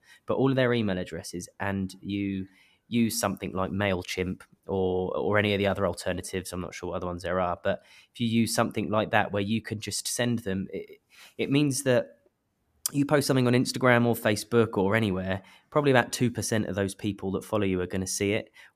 but all of their email addresses and you use something like mailchimp or, or any of the other alternatives I'm not sure what other ones there are but if you use something like that where you can just send them it, it means that you post something on Instagram or Facebook or anywhere, probably about 2% of those people that follow you are going to see it.